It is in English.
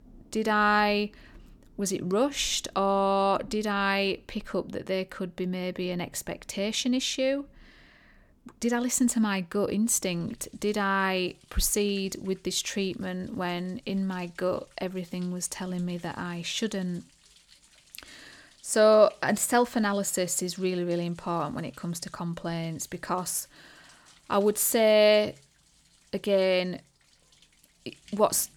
did i was it rushed or did i pick up that there could be maybe an expectation issue did i listen to my gut instinct did i proceed with this treatment when in my gut everything was telling me that i shouldn't so, and self-analysis is really really important when it comes to complaints because I would say again what's